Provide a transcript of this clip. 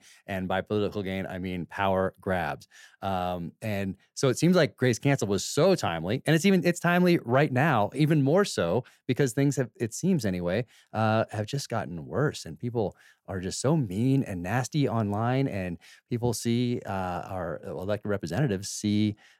and by political gain i mean power grabs um, and so it seems like grace cancel was so timely and it's even it's timely right now even more so because things have it seems anyway uh, have just gotten worse and people are just so mean and nasty online and people see uh, our elected representatives see